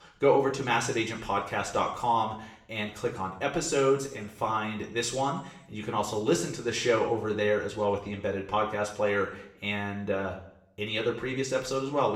go over to massiveagentpodcast.com and click on episodes and find this one and you can also listen to the show over there as well with the embedded podcast player and uh, any other previous episode as well